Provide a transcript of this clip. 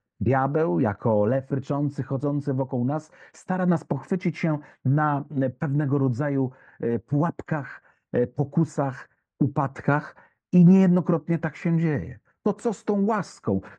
diabeł, jako lefryczący, chodzący wokół nas, stara nas pochwycić się na pewnego rodzaju pułapkach, pokusach, upadkach. I niejednokrotnie tak się dzieje. To no co z tą łaską?